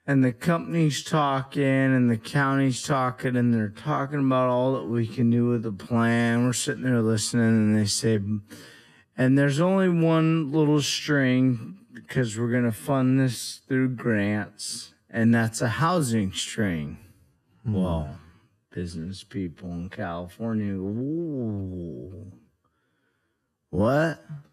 And the company's talking and the county's talking and they're talking about all that we can do with the plan. We're sitting there listening and they say, and there's only one little string because we're going to fund this through grants and that's a housing string. Hmm. Well, business people in California, go, ooh, what?